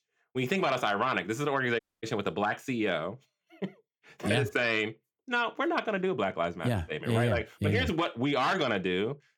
when you think about us it, ironic this is an organization with a black ceo that's yeah. saying no, we're not going to do a Black Lives Matter yeah, statement, right? Yeah, like, yeah, But yeah, here's yeah. what we are going to do.